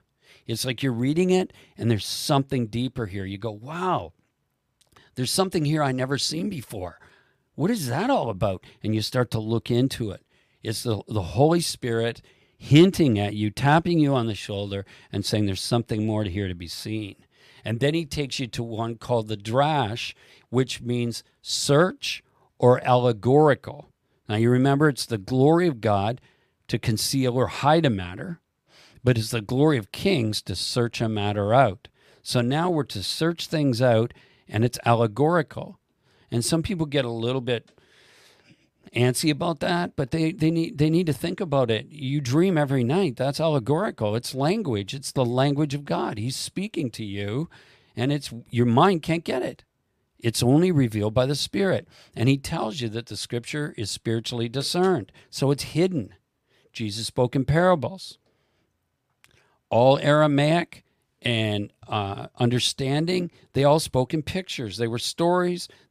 It's like you're reading it and there's something deeper here. You go, wow there's something here i never seen before what is that all about and you start to look into it it's the, the holy spirit hinting at you tapping you on the shoulder and saying there's something more here to be seen. and then he takes you to one called the drash which means search or allegorical now you remember it's the glory of god to conceal or hide a matter but it's the glory of kings to search a matter out so now we're to search things out. And it's allegorical. And some people get a little bit antsy about that, but they, they need they need to think about it. You dream every night, that's allegorical. It's language, it's the language of God. He's speaking to you, and it's your mind can't get it. It's only revealed by the Spirit. And he tells you that the scripture is spiritually discerned, so it's hidden. Jesus spoke in parables, all Aramaic. And uh, understanding, they all spoke in pictures. They were stories